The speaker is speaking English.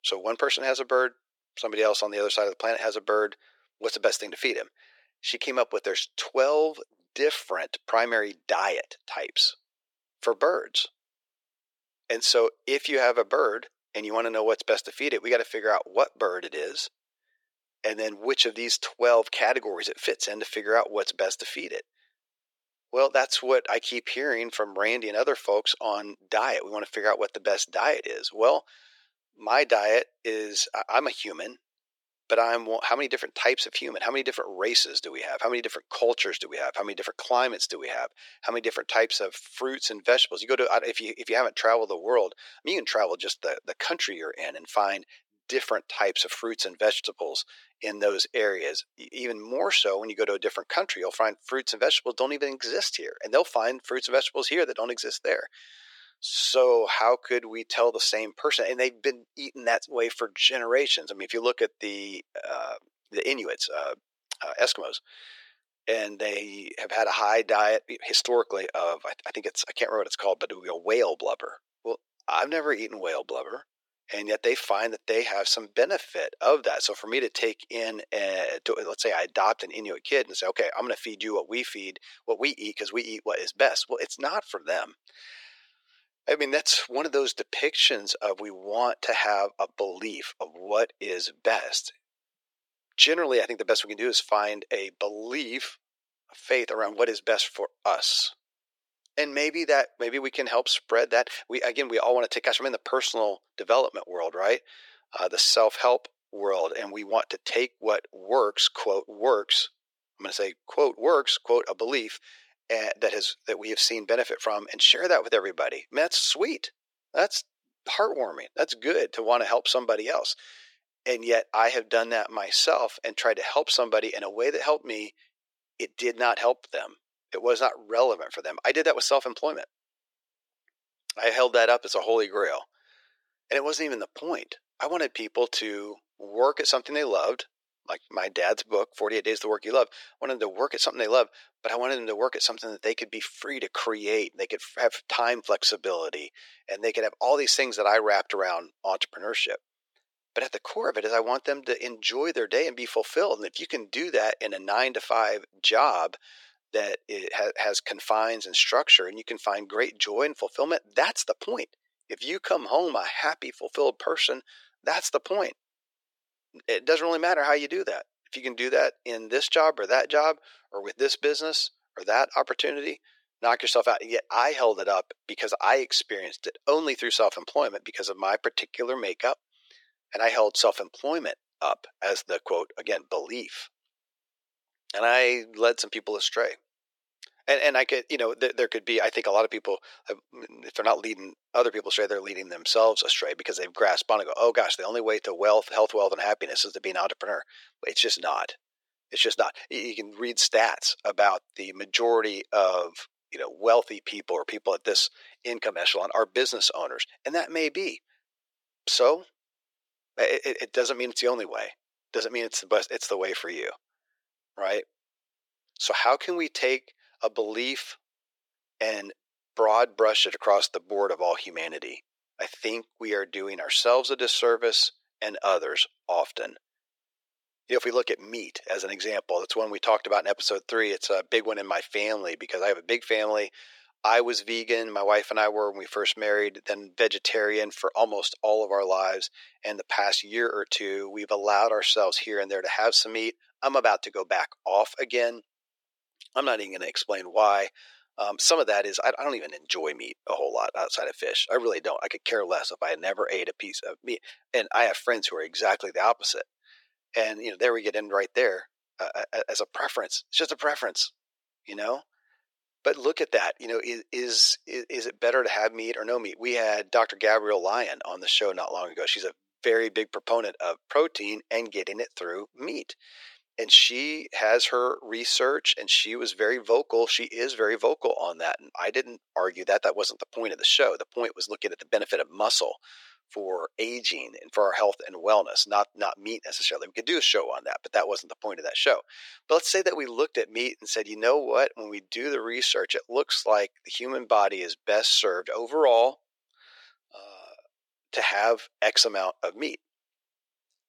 so one person has a bird, somebody else on the other side of the planet has a bird. What's the best thing to feed him? She came up with there's 12 different primary diet types for birds. And so if you have a bird and you want to know what's best to feed it, we got to figure out what bird it is and then which of these 12 categories it fits in to figure out what's best to feed it well that's what i keep hearing from randy and other folks on diet we want to figure out what the best diet is well my diet is i'm a human but i'm well, how many different types of human how many different races do we have how many different cultures do we have how many different climates do we have how many different types of fruits and vegetables you go to if you if you haven't traveled the world I mean you can travel just the, the country you're in and find different types of fruits and vegetables in those areas, even more so when you go to a different country, you'll find fruits and vegetables don't even exist here and they'll find fruits and vegetables here that don't exist there. So how could we tell the same person? And they've been eating that way for generations. I mean, if you look at the, uh, the Inuits, uh, uh Eskimos, and they have had a high diet historically of, I, th- I think it's, I can't remember what it's called, but it would be a whale blubber. Well, I've never eaten whale blubber and yet they find that they have some benefit of that so for me to take in a, let's say i adopt an inuit kid and say okay i'm going to feed you what we feed what we eat because we eat what is best well it's not for them i mean that's one of those depictions of we want to have a belief of what is best generally i think the best we can do is find a belief a faith around what is best for us and maybe that maybe we can help spread that. We again, we all want to take cash from in the personal development world, right? Uh, the self help world, and we want to take what works quote works. I'm going to say quote works quote a belief uh, that has that we have seen benefit from and share that with everybody. Man, that's sweet. That's heartwarming. That's good to want to help somebody else. And yet, I have done that myself and tried to help somebody in a way that helped me. It did not help them. It was not relevant for them. I did that with self-employment. I held that up as a holy grail. And it wasn't even the point. I wanted people to work at something they loved, like my dad's book, 48 Days of the Work You Love. I wanted them to work at something they love, but I wanted them to work at something that they could be free to create. They could have time flexibility and they could have all these things that I wrapped around entrepreneurship. But at the core of it is I want them to enjoy their day and be fulfilled. And if you can do that in a nine to five job that it has confines and structure and you can find great joy and fulfillment that's the point if you come home a happy fulfilled person that's the point it doesn't really matter how you do that if you can do that in this job or that job or with this business or that opportunity knock yourself out and yet i held it up because i experienced it only through self-employment because of my particular makeup and i held self-employment up as the quote again belief. And I led some people astray, and, and I could you know th- there could be I think a lot of people have, if they're not leading other people astray, they're leading themselves astray because they've grasped on and go, "Oh gosh, the only way to wealth, health wealth and happiness is to be an entrepreneur. it's just not. it's just not. You, you can read stats about the majority of you know wealthy people or people at this income echelon are business owners, and that may be so it, it doesn't mean it's the only way. doesn't mean it's the best it's the way for you. Right. So, how can we take a belief and broad brush it across the board of all humanity? I think we are doing ourselves a disservice and others often. You know, if we look at meat as an example, that's one we talked about in episode three. It's a big one in my family because I have a big family. I was vegan. My wife and I were when we first married, then vegetarian for almost all of our lives. And the past year or two, we've allowed ourselves here and there to have some meat. I'm about to go back off again. I'm not even going to explain why. Um, some of that is I, I don't even enjoy meat a whole lot outside of fish. I really don't. I could care less if I had never ate a piece of meat. And I have friends who are exactly the opposite. And you know, there we get in right there uh, as a preference. It's just a preference, you know. But look at that. You know, is is is it better to have meat or no meat? We had Dr. Gabrielle Lyon on the show not long ago. She's a very big proponent of protein and getting it through meat. And she has her research and she was very vocal. She is very vocal on that. And I didn't argue that. That wasn't the point of the show. The point was looking at the benefit of muscle for aging and for our health and wellness, not, not meat necessarily. We could do a show on that, but that wasn't the point of that show. But let's say that we looked at meat and said, you know what? When we do the research, it looks like the human body is best served overall uh, to have X amount of meat.